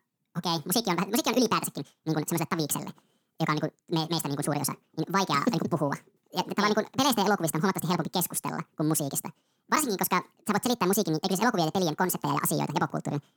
okei, musiikki on, vähän... musiikki on ylipäätänsäkin niinku semmoiselle taviikselle, joka on niinku me... meistä niinku suuri osa, niin vaikeaa niinku, puhua. Ja tavallaan niin kuin peleistä ja elokuvista on huomattavasti helpompi keskustella kuin musiikista. Varsinkin, koska sä voit selittää musiikin, niin, eikö siis elokuvien ja pelien konsepteja ja asioita ja popkulttuurin,